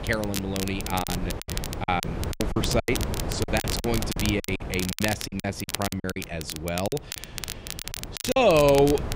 carolyn maloney on um, oversight so that's going to be a a messy messy primary as well so